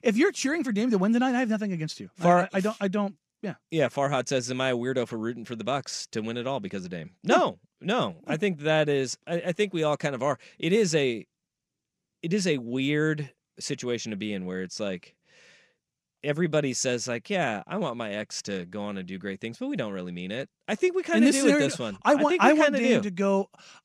if you're cheering for Dame to win tonight, I have nothing against you. Far, I, I don't, I don't. Yeah, yeah. Farhad says, "Am I a weirdo for rooting for the Bucks to win it all because of Dame?" No, yeah. no. Yeah. I think that is. I, I think we all kind of are. It is a, it is a weird situation to be in where it's like. Everybody says like, yeah, I want my ex to go on and do great things, but we don't really mean it. I think we kind of do this, is, with this is, one. I want, want Dame to go.